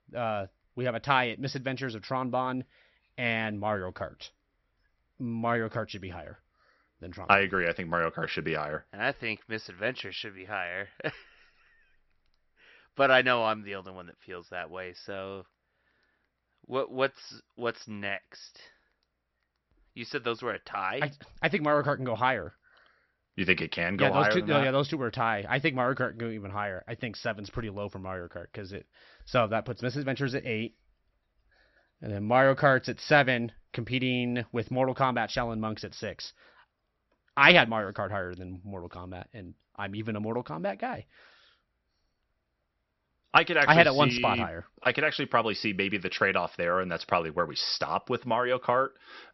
Uh, we have a tie at Misadventures of Tronbon and Mario Kart. Mario Kart should be higher than Tronbon. I Kart. agree. I think Mario Kart should be higher. And I think Misadventures should be higher. but I know I'm the only one that feels that way. So what, what's, what's next? You said those were a tie? I, I think Mario Kart can go higher. You think it can go yeah, those higher? Two, than no, that? Yeah, those two were tied. I think Mario Kart can go even higher. I think seven's pretty low for Mario Kart cuz it so that puts Misadventures at 8. And then Mario Kart's at 7 competing with Mortal Kombat Shell and Monks at 6. I had Mario Kart higher than Mortal Kombat and I'm even a Mortal Kombat guy. I could actually I had it see, one spot higher. I could actually probably see maybe the trade off there and that's probably where we stop with Mario Kart